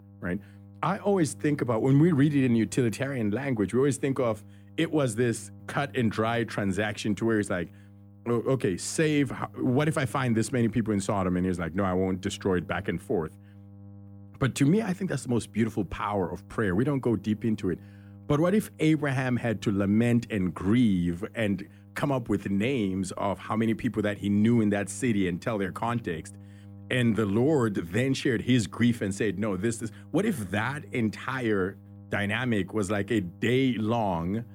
right i always think about when we read it in utilitarian language we always think of it was this cut and dry transaction to where he's like okay save what if i find this many people in sodom and he's like no i won't destroy it back and forth but to me i think that's the most beautiful power of prayer we don't go deep into it but what if Abraham had to lament and grieve and come up with names of how many people that he knew in that city and tell their context? And the Lord then shared his grief and said, No, this is what if that entire dynamic was like a day long